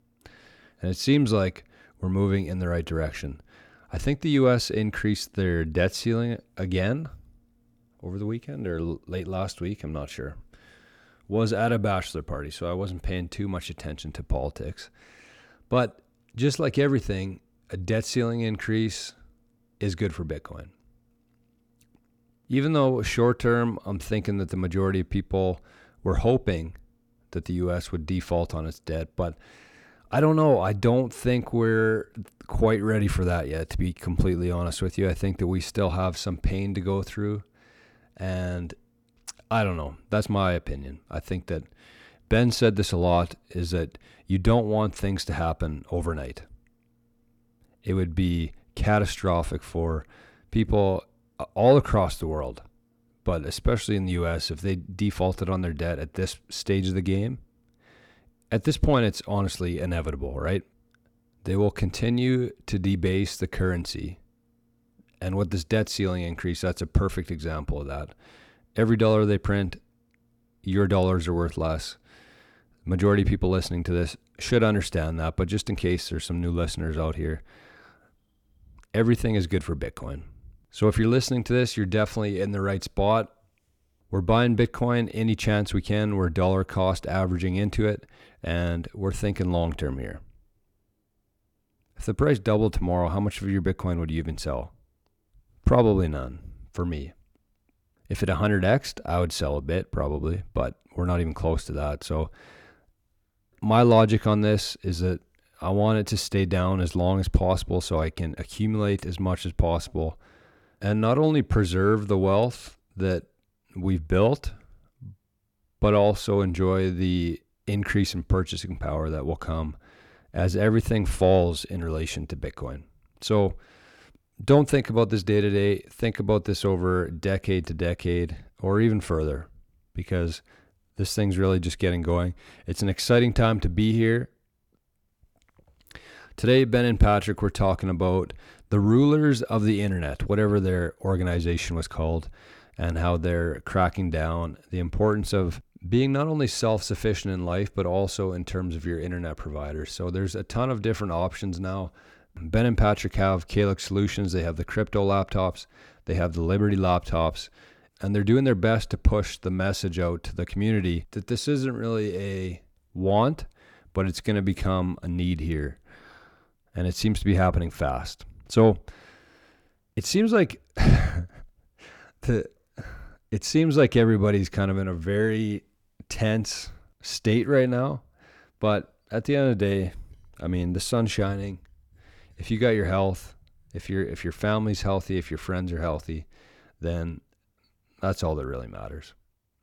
and it seems like we're moving in the right direction. I think the U.S. increased their debt ceiling again over the weekend or late last week. I'm not sure. Was at a bachelor party, so I wasn't paying too much attention to politics. But just like everything, a debt ceiling increase is good for Bitcoin. Even though, short term, I'm thinking that the majority of people were hoping that the US would default on its debt. But I don't know. I don't think we're quite ready for that yet, to be completely honest with you. I think that we still have some pain to go through. And I don't know. That's my opinion. I think that. Ben said this a lot is that you don't want things to happen overnight. It would be catastrophic for people all across the world, but especially in the US, if they defaulted on their debt at this stage of the game. At this point, it's honestly inevitable, right? They will continue to debase the currency. And with this debt ceiling increase, that's a perfect example of that. Every dollar they print, your dollars are worth less. Majority of people listening to this should understand that, but just in case there's some new listeners out here, everything is good for Bitcoin. So if you're listening to this, you're definitely in the right spot. We're buying Bitcoin any chance we can. We're dollar cost averaging into it, and we're thinking long term here. If the price doubled tomorrow, how much of your Bitcoin would you even sell? Probably none for me. If it 100x, I would sell a bit probably, but we're not even close to that. So. My logic on this is that I want it to stay down as long as possible so I can accumulate as much as possible and not only preserve the wealth that we've built, but also enjoy the increase in purchasing power that will come as everything falls in relation to Bitcoin. So don't think about this day to day, think about this over decade to decade or even further because. This thing's really just getting going. It's an exciting time to be here today. Ben and Patrick were talking about the rulers of the internet, whatever their organization was called, and how they're cracking down. The importance of being not only self-sufficient in life, but also in terms of your internet provider. So there's a ton of different options now. Ben and Patrick have Calyx Solutions. They have the crypto laptops. They have the Liberty laptops. And they're doing their best to push the message out to the community that this isn't really a want, but it's gonna become a need here. And it seems to be happening fast. So it seems like the it seems like everybody's kind of in a very tense state right now. But at the end of the day, I mean the sun's shining. If you got your health, if your if your family's healthy, if your friends are healthy, then that's all that really matters.